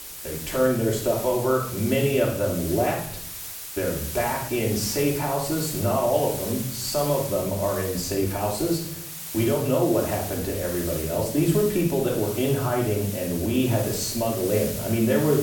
they turned their stuff over. Many of them left. They're back in safe houses. not all of them, some of them are in safe houses. We don't know what happened to everybody else. These were people that were in hiding, and we had to smuggle in. I mean there were